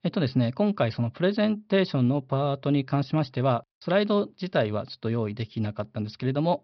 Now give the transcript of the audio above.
えとですね、今回そのプレゼンテーションのパートに関しましては、スライド自体はちょっと用意できなかったんですけれども、